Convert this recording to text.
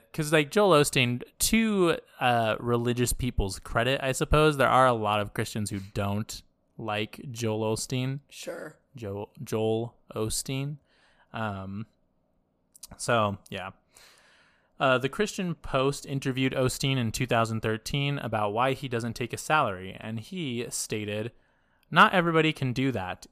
like Joel Osteen, to uh, religious people's credit, I suppose there are a lot of Christians who don't like Joel Osteen. Sure, Joel Joel Osteen. Um, so yeah. Uh, the christian post interviewed osteen in 2013 about why he doesn't take a salary and he stated not everybody can do that